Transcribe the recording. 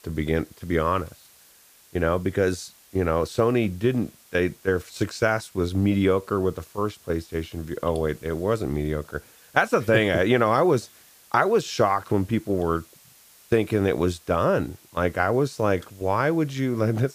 to begin to be honest. You know, because you know Sony didn't they their success was mediocre with the first PlayStation. V- oh wait, it wasn't mediocre. That's the thing. I, you know, I was I was shocked when people were thinking it was done. Like I was like, why would you like?